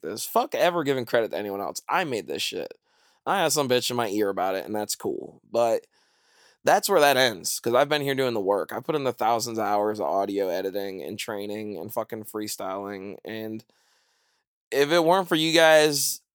this fuck ever giving credit to anyone else i made this shit i have some bitch in my ear about it and that's cool but that's where that ends because i've been here doing the work i put in the thousands of hours of audio editing and training and fucking freestyling and if it weren't for you guys